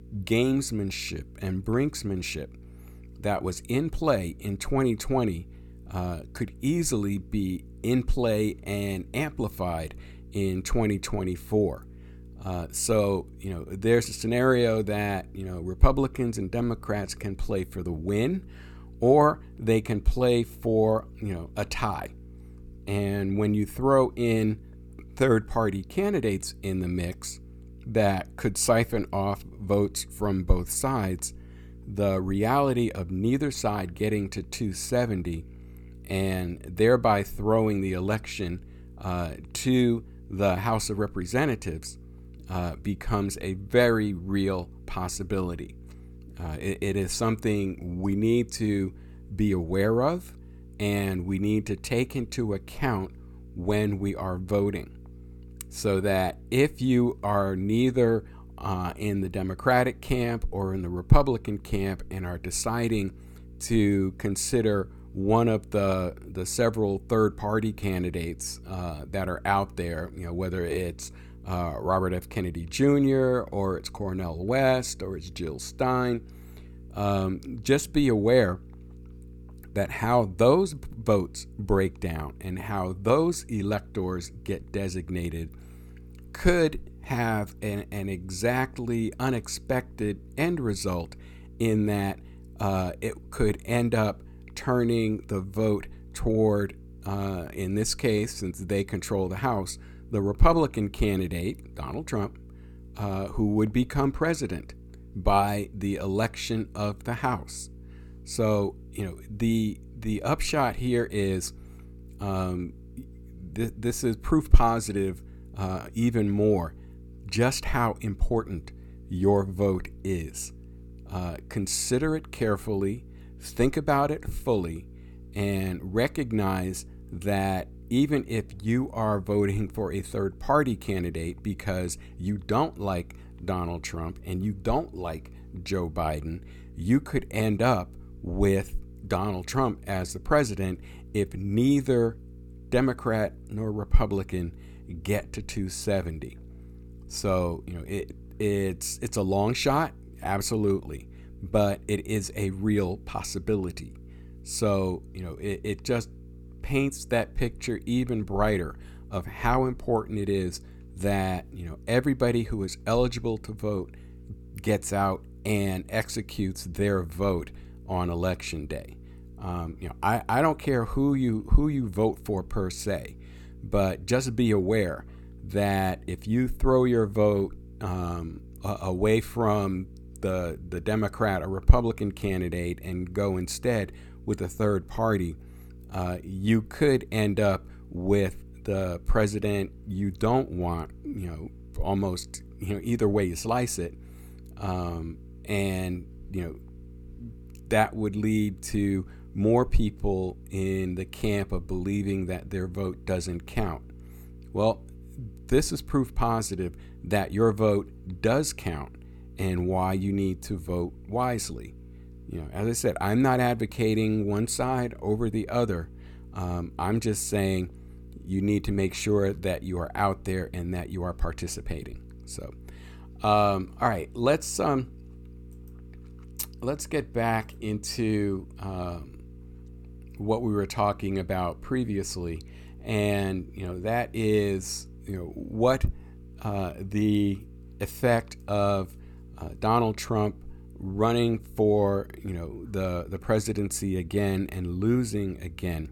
gamesmanship and brinksmanship that was in play in 2020 uh, could easily be in play and amplified. In 2024. Uh, so, you know, there's a scenario that, you know, Republicans and Democrats can play for the win or they can play for, you know, a tie. And when you throw in third party candidates in the mix that could siphon off votes from both sides, the reality of neither side getting to 270 and thereby throwing the election uh, to the House of Representatives uh, becomes a very real possibility. Uh, it, it is something we need to be aware of and we need to take into account when we are voting. So that if you are neither uh, in the Democratic camp or in the Republican camp and are deciding to consider one of the, the several third-party candidates uh, that are out there, you know, whether it's uh, Robert F. Kennedy Jr. or it's Cornell West or it's Jill Stein, um, just be aware that how those votes break down and how those electors get designated could have an, an exactly unexpected end result, in that uh, it could end up. Turning the vote toward, uh, in this case, since they control the House, the Republican candidate Donald Trump, uh, who would become president by the election of the House. So you know the the upshot here is um, th- this is proof positive uh, even more just how important your vote is. Uh, consider it carefully think about it fully and recognize that even if you are voting for a third party candidate because you don't like Donald Trump and you don't like Joe Biden you could end up with Donald Trump as the president if neither democrat nor republican get to 270 so you know it, it's it's a long shot absolutely but it is a real possibility so you know it, it just paints that picture even brighter of how important it is that you know everybody who is eligible to vote gets out and executes their vote on election day um, you know I, I don't care who you who you vote for per se but just be aware that if you throw your vote um, away from the, the Democrat or Republican candidate, and go instead with a third party, uh, you could end up with the president you don't want, you know, almost, you know, either way you slice it. Um, and, you know, that would lead to more people in the camp of believing that their vote doesn't count. Well, this is proof positive that your vote does count. And why you need to vote wisely, you know. As I said, I'm not advocating one side over the other. Um, I'm just saying you need to make sure that you are out there and that you are participating. So, um, all right, let's um, let's get back into um, what we were talking about previously, and you know that is you know what uh, the effect of uh, Donald Trump running for, you know, the, the presidency again and losing again.